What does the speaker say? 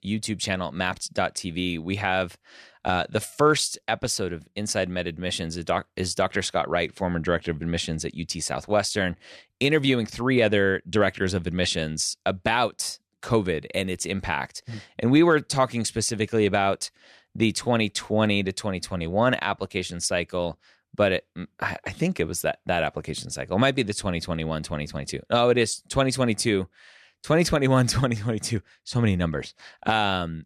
YouTube channel, mapped.tv, we have. Uh, the first episode of Inside Med Admissions is, doc- is Dr. Scott Wright, former director of admissions at UT Southwestern, interviewing three other directors of admissions about COVID and its impact. Mm-hmm. And we were talking specifically about the 2020 to 2021 application cycle, but it, I, I think it was that that application cycle. It might be the 2021 2022. Oh, it is 2022, 2021, 2022. So many numbers. Um,